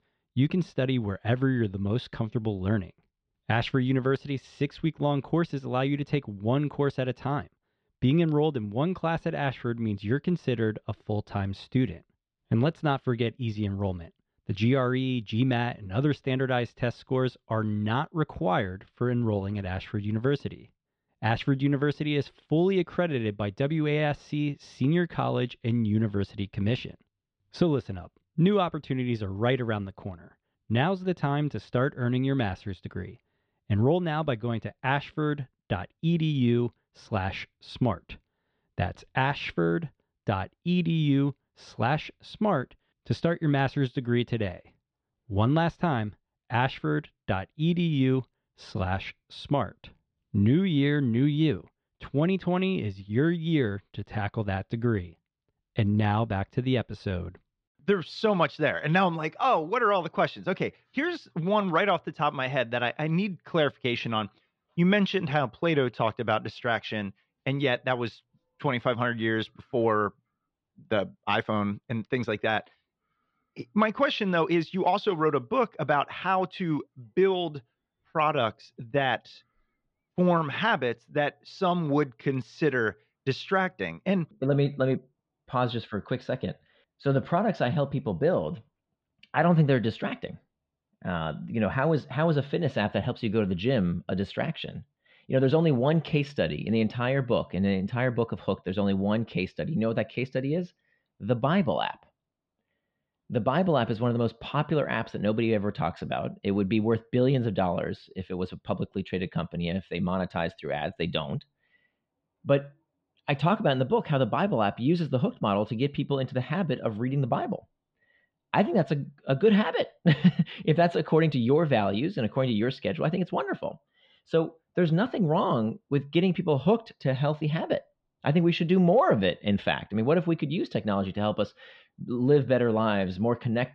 You can study wherever you're the most comfortable learning. Ashford University's six week long courses allow you to take one course at a time. Being enrolled in one class at Ashford means you're considered a full time student. And let's not forget easy enrollment the GRE, GMAT, and other standardized test scores are not required for enrolling at Ashford University. Ashford University is fully accredited by WASC Senior College and University Commission. So listen up. New opportunities are right around the corner. Now's the time to start earning your master's degree. Enroll now by going to ashford.edu/smart. That's ashford.edu/smart to start your master's degree today. One last time, ashford.edu/smart. New year, new you. 2020 is your year to tackle that degree. And now back to the episode. There's so much there. And now I'm like, oh, what are all the questions? Okay, here's one right off the top of my head that I, I need clarification on. You mentioned how Plato talked about distraction, and yet that was 2,500 years before the iPhone and things like that. My question though, is you also wrote a book about how to build products that form habits that some would consider distracting. And let me, let me pause just for a quick second. So the products I help people build, I don't think they're distracting. Uh, you know, how is how is a fitness app that helps you go to the gym a distraction? You know, there's only one case study in the entire book in the entire book of Hook. There's only one case study. You know what that case study is? The Bible app. The Bible app is one of the most popular apps that nobody ever talks about. It would be worth billions of dollars if it was a publicly traded company and if they monetize through ads. They don't, but. I talk about in the book how the Bible app uses the hooked model to get people into the habit of reading the Bible. I think that's a, a good habit. if that's according to your values and according to your schedule, I think it's wonderful. So there's nothing wrong with getting people hooked to healthy habit. I think we should do more of it, in fact. I mean, what if we could use technology to help us live better lives, more